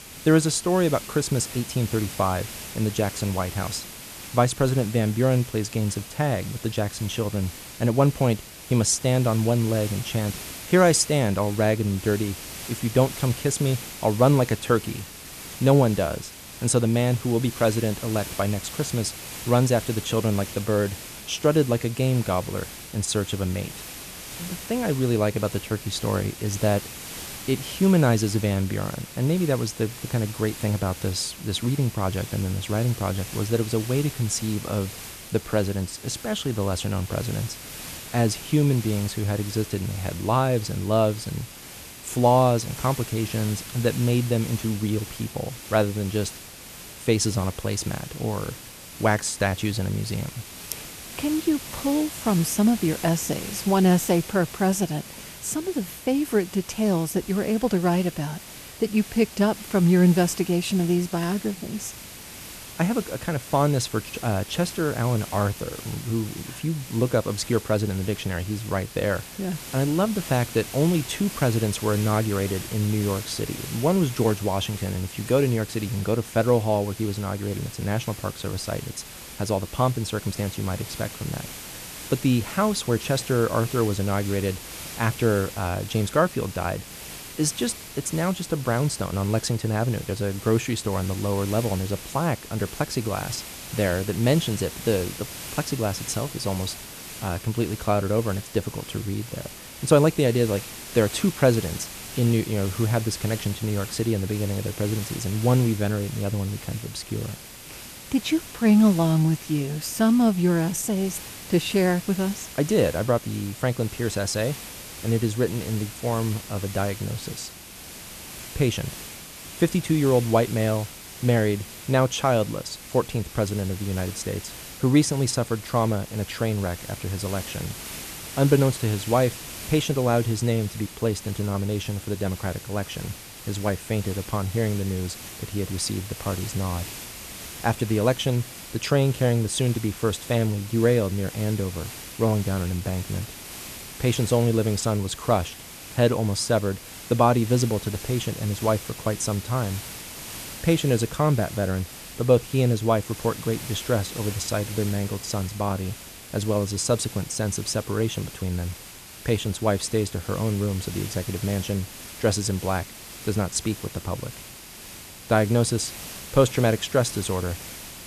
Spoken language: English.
there is a story about christmas eighteen thirty five in the jackson white house vice president van buren plays games of tag with the jackson children and at one point he must stand on one leg and chant here i stand all ragged and dirty if you don't come kiss me i'll run like a turkey no one does and so the man who will be president-elect by next christmas runs after the children like the bird strutted like a game gobbler in search of a mate the thing i really like about the turkey story is that it humanizes van buren and maybe that was the, the kind of great thing about this, this reading project and then this writing project was that it was a way to conceive of the presidents especially the lesser known presidents as human beings who had existed and they had lives and loves and flaws and complications that made them into real people rather than just faces on a placemat or wax statues in a museum can you pull from some of your essays, one essay per president, some of the favorite details that you were able to write about that you picked up from your investigation of these biographies? i have a, a kind of fondness for Ch- uh, chester allen arthur who if you look up obscure president in the dictionary he's right there yeah. and i love the fact that only two presidents were inaugurated in new york city one was george washington and if you go to new york city you can go to federal hall where he was inaugurated and it's a national park service site and it has all the pomp and circumstance you might expect from that but the house where chester arthur was inaugurated after uh, james garfield died is just it's now just a brownstone on lexington avenue there's a grocery store on the lower level and there's a plaque under plexiglass there that mentions it but the, the plexiglass itself is almost uh, completely clouded over and it's difficult to read there and so i like the idea that like there are two presidents in new, you know who have this connection to new york city in the beginning of their presidencies and one we venerate and the other one we kind of obscure. did you bring along with you some of your essays to share with us i did i brought the franklin pierce essay. And it is written in the form of a diagnosis. Patient, 52 year old white male, married, now childless, 14th President of the United States, who recently suffered trauma in a train wreck after his election. Unbeknownst to his wife, patient allowed his name to be placed into nomination for the Democratic election. His wife fainted upon hearing the news that he had received the party's nod. After the election, the train carrying the soon to be first family derailed near Andover, rolling down an embankment. Patient's only living son was crushed, head almost severed, the body visible to the patient and his wife for quite some time. Patient is a combat veteran, but both he and his wife report great distress over the sight of their mangled son's body, as well as a subsequent sense of separation between them. Patient's wife stays to her own rooms of the executive mansion, dresses in black, does not speak with the public. Diagnosis post traumatic stress disorder,